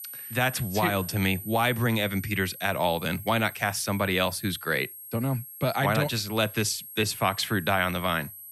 that's so, wild to me. Why bring Evan Peters at all then? Why not cast somebody else who's great? Don't know. But why I don't, not just let this this Fox Fruit die on the vine?